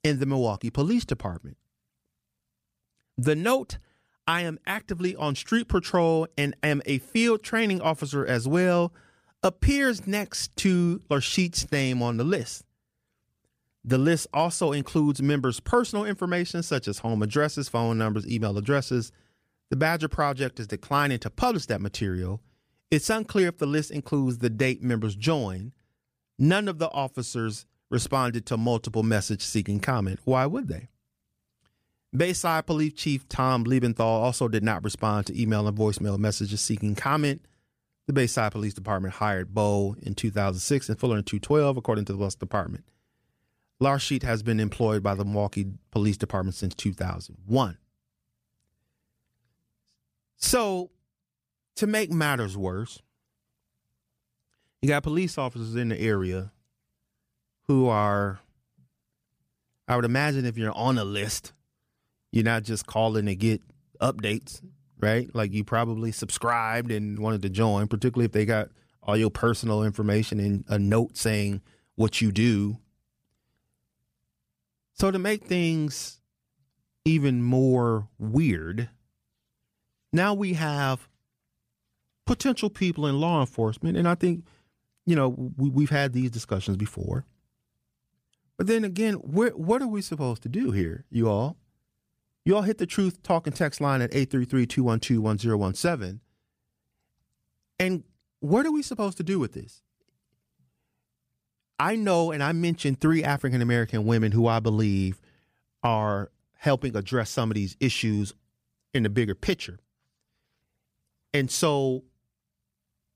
in the Milwaukee Police Department. The note I am actively on street patrol and am a field training officer as well appears next to Larsheet's name on the list. The list also includes members' personal information such as home addresses, phone numbers, email addresses. The Badger project is declining to publish that material. It's unclear if the list includes the date members joined. None of the officers responded to multiple message seeking comment. Why would they Bayside Police Chief Tom Liebenthal also did not respond to email and voicemail messages seeking comment. The Bayside Police Department hired Bo in 2006 and Fuller in 2012, according to the bus department. Larsheet has been employed by the Milwaukee Police Department since 2001. So, to make matters worse, you got police officers in the area who are, I would imagine, if you're on a list. You're not just calling to get updates, right? Like you probably subscribed and wanted to join, particularly if they got all your personal information and a note saying what you do. So, to make things even more weird, now we have potential people in law enforcement. And I think, you know, we've had these discussions before. But then again, what are we supposed to do here, you all? Y'all hit the truth talking text line at 833-212-1017. And what are we supposed to do with this? I know and I mentioned three African-American women who I believe are helping address some of these issues in the bigger picture. And so